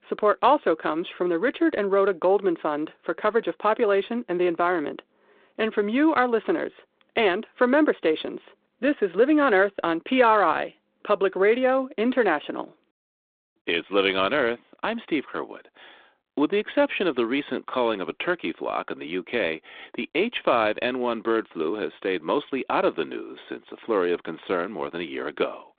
Support also comes from the Richard and Rhoda Goldman Fund for coverage of population and the environment. And from you, our listeners, and from member stations. This is Living on Earth on PRI, Public Radio International. Its living on Earth, I'm Steve Kerwood, with the exception of the recent calling of a turkey flock in the u k the h five n one bird flu has stayed mostly out of the news since a flurry of concern more than a year ago.